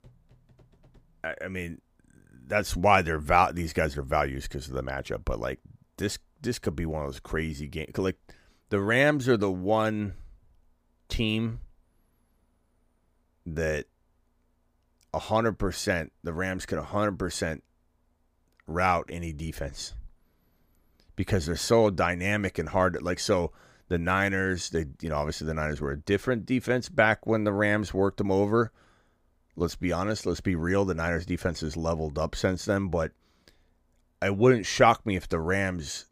I mean. That's why they're val- these guys are values because of the matchup. But like this this could be one of those crazy games. Like the Rams are the one team that hundred percent the Rams could hundred percent route any defense. Because they're so dynamic and hard like so the Niners, they you know, obviously the Niners were a different defense back when the Rams worked them over. Let's be honest. Let's be real. The Niners' defense has leveled up since then, but I wouldn't shock me if the Rams